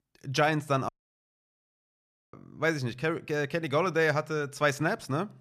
Giants dann weiß ich nicht, Kenny Galladay hatte zwei Snaps, ne,